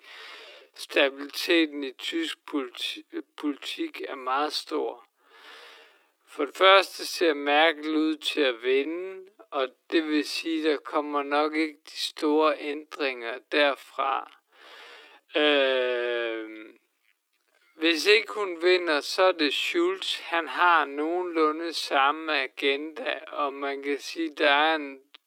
stabiliteten i tysk politi- politik er meget stor. For det første ser Merkel ud til at vinde, og det vil sige, at der kommer nok ikke de store ændringer derfra. Øh, hvis ikke hun vinder, så er det Schulz. Han har nogenlunde samme agenda, og man kan sige, at der er en